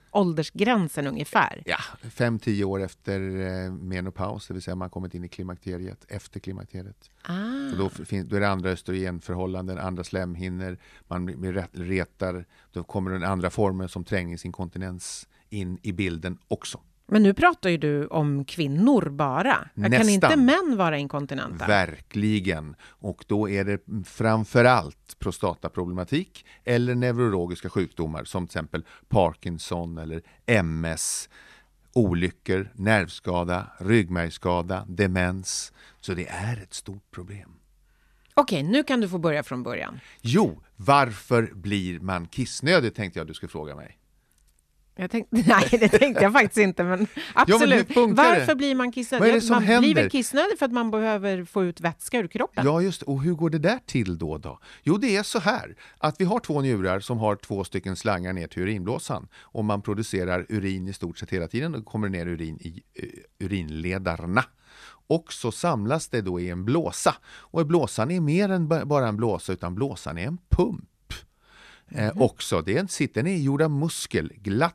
åldersgränsen ungefär? Ja, fem, tio år efter menopaus, det vill säga man har kommit in i klimakteriet efter klimakteriet. Ah. Då, finns, då är det andra östrogenförhållanden, andra slemhinnor, man blir retad. Då kommer den andra formen som kontinens in i bilden också. Men nu pratar ju du om kvinnor bara. Jag kan inte män vara inkontinenta? Verkligen. Och då är det framförallt prostataproblematik eller neurologiska sjukdomar som till exempel Parkinson eller MS, olyckor, nervskada, ryggmärgsskada, demens. Så det är ett stort problem. Okej, nu kan du få börja från början. Jo, varför blir man kissnödig? Tänkte jag du skulle fråga mig. Jag tänkte, nej, det tänkte jag faktiskt inte. Men absolut. Ja, men Varför det? blir man kissnödig? Man händer? blir väl kissnödig för att man behöver få ut vätska ur kroppen? Ja, just och hur går det där till då, då? Jo, det är så här att vi har två njurar som har två stycken slangar ner till urinblåsan och man producerar urin i stort sett hela tiden och det kommer ner urin i urinledarna. Och så samlas det då i en blåsa. Och blåsan är mer än bara en blåsa, utan blåsan är en pump. Mm-hmm. Också. Det sitter är i av muskel,